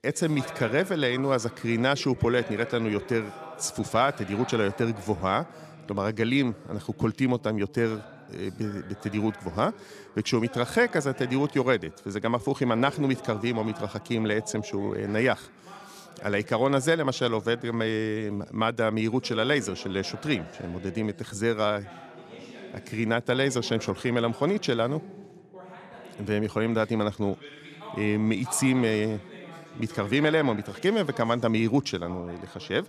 מתקרב אלינו, אז הקרינה שהוא פולט נראית לנו יותר צפופה, התדירות שלה יותר גבוהה. כלומר, הגלים, אנחנו קולטים אותם יותר... בתדירות גבוהה, וכשהוא מתרחק אז התדירות יורדת, וזה גם הפוך אם אנחנו מתקרבים או מתרחקים לעצם שהוא נייח. על העיקרון הזה למשל עובד גם מד המהירות של הלייזר, של שוטרים, שהם מודדים את החזר הקרינת הלייזר שהם שולחים אל המכונית שלנו, והם יכולים לדעת אם אנחנו מאיצים, מתקרבים אליהם או מתרחקים אליהם, וכמובן את המהירות שלנו לחשב.